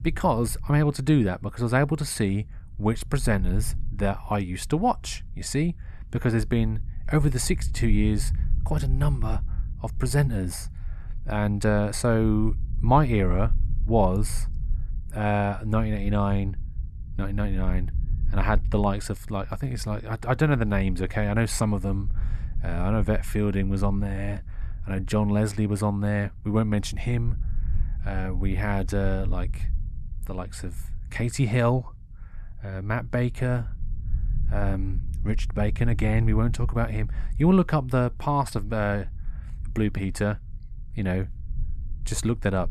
Because I'm able to do that. Because I was able to see which presenters that I used to watch, you see? Because there's been, over the 62 years, quite a number of presenters. And uh, so my era was uh, 1989, 1999. And I had the likes of, like, I think it's like, I, I don't know the names, okay? I know some of them. Uh, I know Vet Fielding was on there i know john leslie was on there. we won't mention him. Uh, we had uh, like the likes of katie hill, uh, matt baker, um, richard bacon again. we won't talk about him. you will look up the past of uh, blue peter. you know, just look that up.